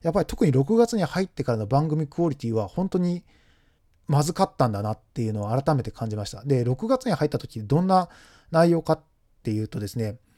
ぱり特に6月に入ってからの番組クオリティは本当にまずかったんだなっていうのを改めて感じました。で、6月に入った時、どんな内容かっていうとですね